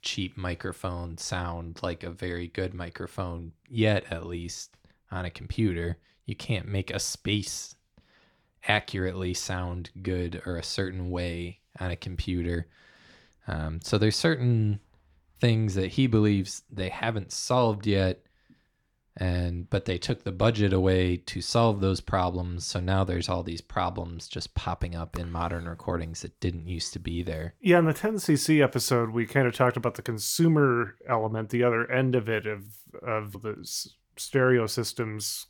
cheap microphone sound like a very good microphone yet at least on a computer you can't make a space accurately sound good or a certain way on a computer um, so there's certain things that he believes they haven't solved yet and but they took the budget away to solve those problems so now there's all these problems just popping up in modern recordings that didn't used to be there. Yeah, in the 10cc episode we kind of talked about the consumer element, the other end of it of of the s- stereo systems